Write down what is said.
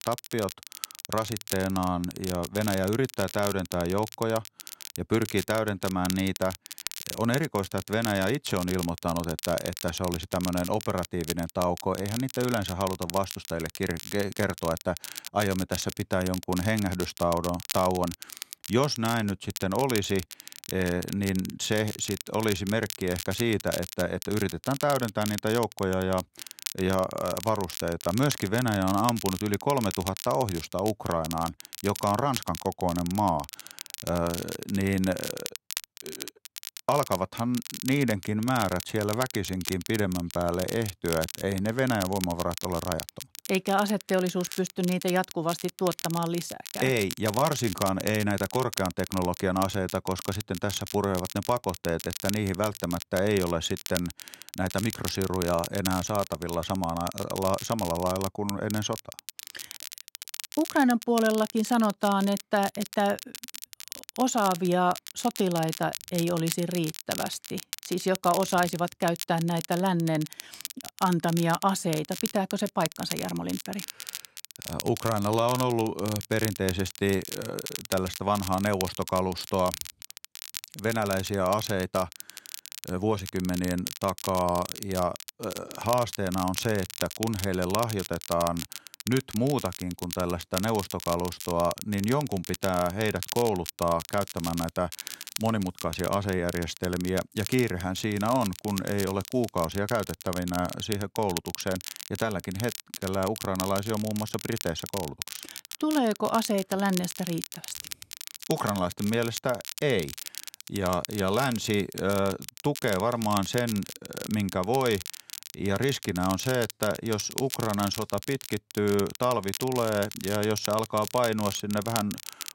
tappiot rasitteenaan ja Venäjä yrittää täydentää joukkoja ja pyrkii täydentämään niitä – on erikoista, että Venäjä itse on ilmoittanut, että, että se olisi tämmöinen operatiivinen tauko. Eihän niitä yleensä haluta vastustajille kertoa, että aiomme tässä pitää jonkun hengähdystauon. Jos näin nyt sitten olisi, niin se sitten olisi merkki ehkä siitä, että, että yritetään täydentää niitä joukkoja ja, ja varusteita. Myöskin Venäjä on ampunut yli 3000 ohjusta Ukrainaan, joka on Ranskan kokoinen maa. Ö, niin alkavathan niidenkin määrät siellä väkisinkin pidemmän päälle ehtyä, että ei ne Venäjän voimavarat ole rajattomat. Eikä asetteollisuus pysty niitä jatkuvasti tuottamaan lisääkään. Ei, ja varsinkaan ei näitä korkean teknologian aseita, koska sitten tässä purevat ne pakotteet, että niihin välttämättä ei ole sitten näitä mikrosiruja enää saatavilla samalla, samalla lailla kuin ennen sotaa. Ukrainan puolellakin sanotaan, että, että osaavia sotilaita ei olisi riittävästi, siis jotka osaisivat käyttää näitä lännen antamia aseita. Pitääkö se paikkansa, Jarmo Lindberg? Ukrainalla on ollut perinteisesti tällaista vanhaa neuvostokalustoa, venäläisiä aseita vuosikymmenien takaa ja haasteena on se, että kun heille lahjoitetaan nyt muutakin kuin tällaista neuvostokalustoa, niin jonkun pitää heidät kouluttaa käyttämään näitä monimutkaisia asejärjestelmiä. Ja kiirehän siinä on, kun ei ole kuukausia käytettävinä siihen koulutukseen. Ja tälläkin hetkellä ukrainalaisia on muun muassa Briteissä koulutuksessa. Tuleeko aseita lännestä riittävästi? Ukrainalaisten mielestä ei. Ja, ja länsi ö, tukee varmaan sen, minkä voi. Ja riskinä on se, että jos Ukrainan sota pitkittyy, talvi tulee ja jos se alkaa painua sinne vähän